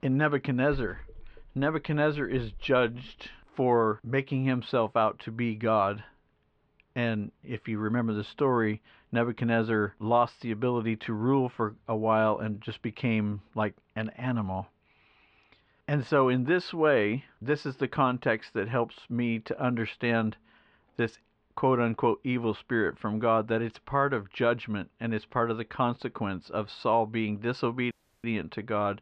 in Nebuchadnezzar. Nebuchadnezzar is judged for making himself out to be God. And if you remember the story, Nebuchadnezzar lost the ability to rule for a while and just became like an animal. And so, in this way, this is the context that helps me to understand this quote unquote evil spirit from God that it's part of judgment and it's part of the consequence of Saul being disobedient to God.